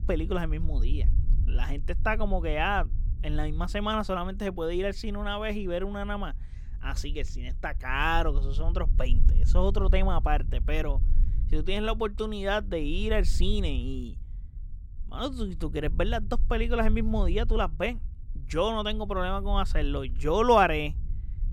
películas el mismo día. La gente está como que, ah, en la misma semana solamente se puede ir al cine una vez y ver una nada más. Así que el cine está caro, que son otros 20. Eso es otro tema aparte. Pero si tú tienes la oportunidad de ir al cine y... Si bueno, tú, tú quieres ver las dos películas el mismo día, tú las ves. Yo no tengo problema con hacerlo, yo lo haré.